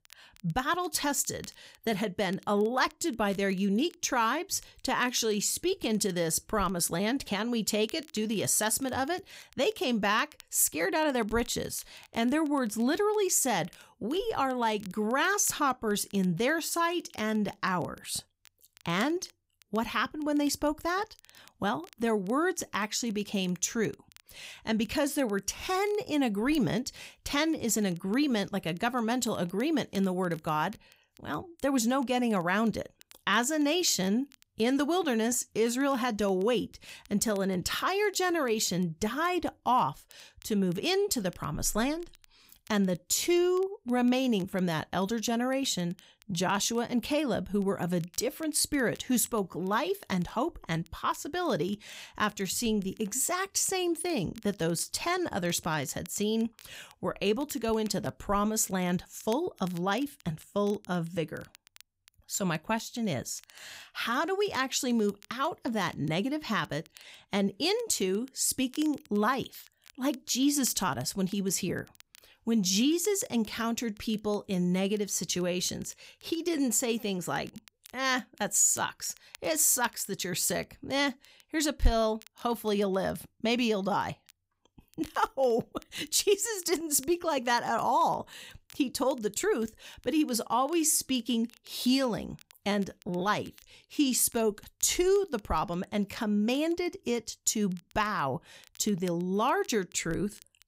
Battle tested, that had been elected by their unique tribes to actually speak into this promised land. Can we take it? Do the assessment of it. They came back scared out of their britches, and their words literally said, We are like grasshoppers in their sight and ours. And what happened when they spoke that? Well, their words actually became true. And because there were 10 in agreement, 10 is an agreement like a governmental agreement in the Word of God. Well, there was no getting around it. As a nation in the wilderness, Israel had to wait until an entire generation died off to move into the Promised Land. And the two remaining from that elder generation, Joshua and Caleb, who were of a different spirit, who spoke life and hope and possibility after seeing the exact same thing that those 10 other spies had seen, were able to go into the promised land full of life and full of vigor. So, my question is how do we actually move out of that negative habit and into speaking life like Jesus taught us when he was here? When Jesus encountered people in negative situations, he didn't say things like, eh, that sucks. It sucks that you're sick. Eh, here's a pill. Hopefully you'll live. Maybe you'll die. No, Jesus didn't speak like that at all. He told the truth, but he was always speaking healing and life. He spoke to the problem and commanded it to bow to the larger truth